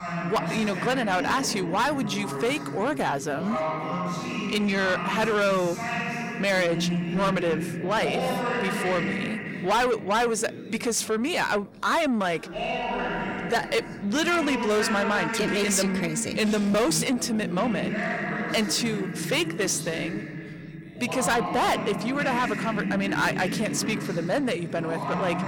what you know, Glenn, and I would ask you, why would you fake orgasm in your hetero marriage normative life before me? Why? W- why was that? Because for me, I I am like that. It literally blows my mind to it be makes in you the, crazy in the mm-hmm. most intimate moment, and to fake this thing because i bet if you were to have a conversation i mean I, I can't speak for the men that you've been with but like